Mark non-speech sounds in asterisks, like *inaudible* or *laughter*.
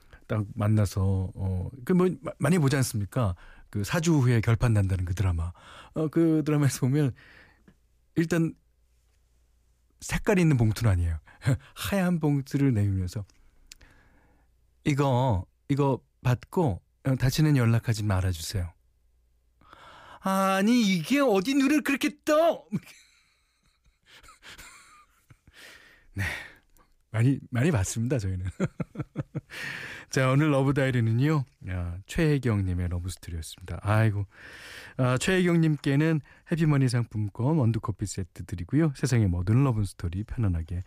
만나서 어그뭐 많이 보지 않습니까 그 (4주) 후에 결판 난다는 그 드라마 어그 드라마에서 보면 일단 색깔이 있는 봉투는 아니에요 하얀 봉투를 내밀면서 이거 이거 받고 다시는 연락하지 말아주세요. 아니, 이게 어디 눈을 그렇게 떠! *laughs* 네. 많이, 많이 봤습니다, 저희는. *laughs* 자 오늘 러브다이르는요 최혜경님의 러브 스토리였습니다. 아이고 최혜경님께는 해피머니 상품권 원두커피 세트 드리고요 세상의 모든 러브 스토리 편안하게